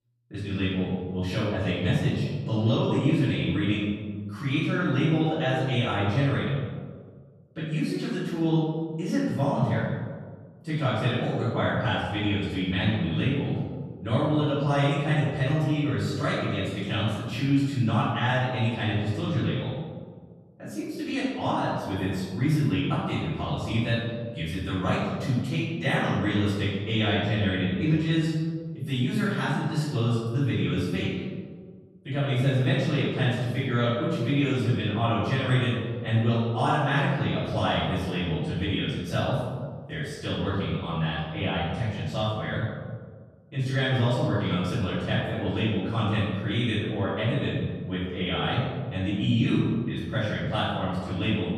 this new label will show as a message below the username reading creator labeled as AI generated. But usage of the tool isn't voluntary. TikTok said it won't require past videos to be manually labeled, nor will it apply any kind of penalty or a strike against accounts that choose to not add any kind of disclosure label. That seems to be at odds with its recently updated policy that gives it the right to take down realistic AI generated images if the user hasn't disclosed the video is fake. The company says eventually it plans to figure out which videos have been auto generated and will automatically apply this label to videos itself. They're still working on that AI detection software. Instagram is also working on similar tech that will label content created or edited with AI, and the EU is pressuring platforms to label